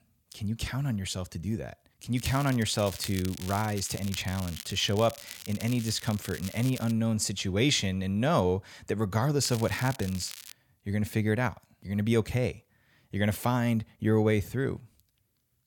can you count on yourself to do that? Can you count on yourself to rise to any challenge, to show up in any discomfort, in any unknown situation, and know that regardless of what happens, you're gonna figure it out? you're going to be okay you're going to find your way through